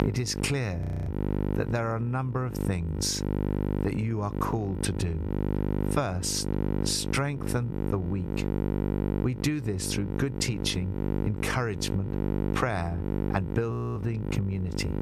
it is clear that there are a number of things that you are called to do. First, strengthen the weak. We do this through good teaching, encouragement, prayer, and building community.